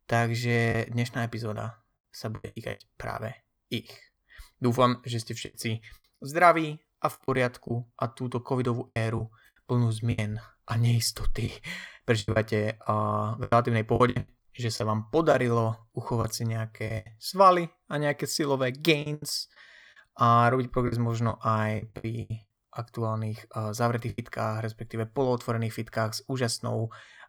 takže dnešná epizóda sa bude týkať práve ich. Dúfam, že ste všetci zdraví a v poriadku a túto covidovú éru plnú zmien a neistoty prežívate v relatívnej pohode, že sa vám podarilo uchovať si nejaké svaly a nejaké silové gains a robiť progres možno aj pri aktuálnych zavretých fitkách, respektíve polootvorených fitkách s úžasnou